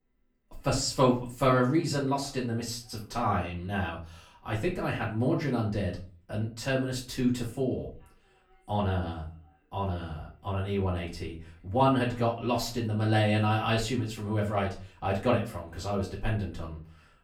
for, for, for a reason lost in the mists of time now, I think I had Mordrian Undead and Terminus 2 to 4 on a. On a on an E180, one had got lost in the Malay, and I, I assume it's from whoever I'd I'd got it from, because I was dependent on,